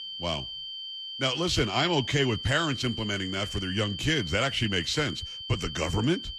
Wow now listen, I'm okay with parents implementing that for their young kids. That actually makes sense, but the government